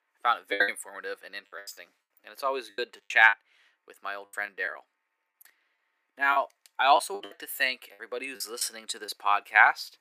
I found it very informative and interesting, and it's always good to chat with my old friend Daryl. Now, I also would like to thank everybody who's listening to this podcast,